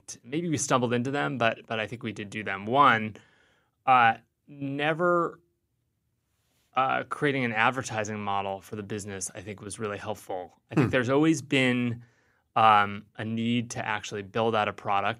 Maybe we stumbled into them, but, but I think we did do them. One, uh, never uh, creating an advertising model for the business, I think, was really helpful. I mm-hmm. think there's always been um, a need to actually build out a